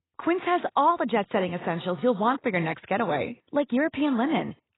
quince has all the jet setting essentials you'll want for your next getaway like european linen